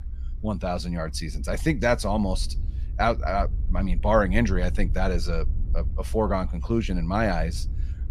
1,000-yard seasons? I think that's almost uh, – uh, I mean, barring injury, I think that is a, a, a foregone conclusion in my eyes.